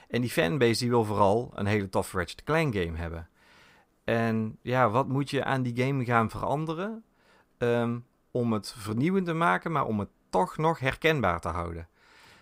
En die fanbase die wil vooral een hele Toff Ratchet klein game hebben. En ja, wat moet je aan die game gaan veranderen. Um, om het vernieuwend te maken, maar om het toch nog herkenbaar te houden?